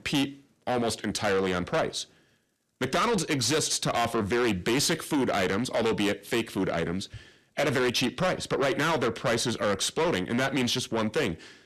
almost entirely on price. McDonald's exists to offer very basic food items, although be it fake food items, at a very cheap price. But right now, their prices are exploding. And that means just one thing